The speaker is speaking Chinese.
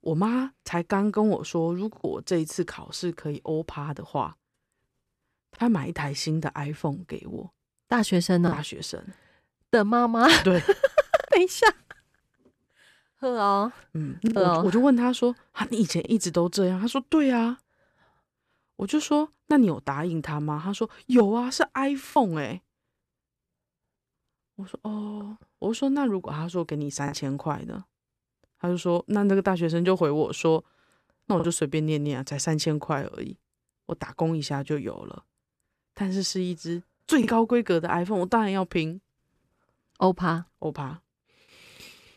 我妈才刚跟我说，如果我这一次考试可以欧趴的话，她买一台新的 iPhone 给我。大学生呢、喔？大学生的妈妈对，等一下，喝哦，嗯，那我、哦、我就问他说：“啊，你以前一直都这样？”他说：“对啊。”我就说：“那你有答应他吗？”他说：“有啊，是 iPhone。”哎，我说：“哦，我说那如果他说给你三千块呢？他就说那那个大学生就回我,我说：‘那我就随便念念啊，才三千块而已，我打工一下就有了。’但是是一只。”最高规格的 iPhone，我当然要拼欧趴欧趴